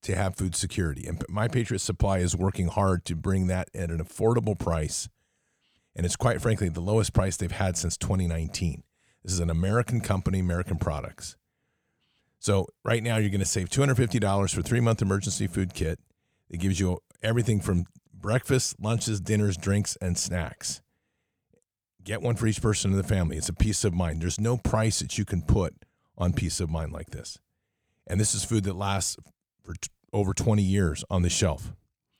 to have food security, and my Patriot Supply is working hard to bring that at an affordable price, and it's quite frankly the lowest price they've had since 2019. This is an American company, American products. So right now you're going to save $250 for three month emergency food kit. It gives you everything from breakfast, lunches, dinners, drinks, and snacks. Get one for each person in the family. It's a peace of mind. There's no price that you can put on peace of mind like this. And this is food that lasts for over 20 years on the shelf.